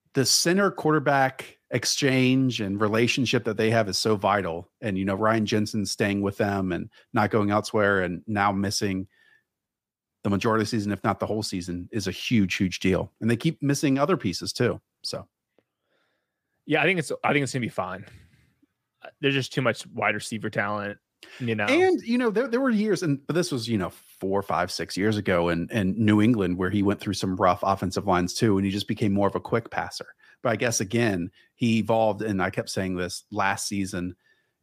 the center quarterback exchange and relationship that they have is so vital. And, you know, Ryan Jensen staying with them and not going elsewhere and now missing the majority of the season, if not the whole season, is a huge, huge deal. And they keep missing other pieces too. So. Yeah, i think it's i think it's gonna be fine there's just too much wide receiver talent you know and you know there, there were years and but this was you know four five six years ago in, in new england where he went through some rough offensive lines too and he just became more of a quick passer but i guess again he evolved and i kept saying this last season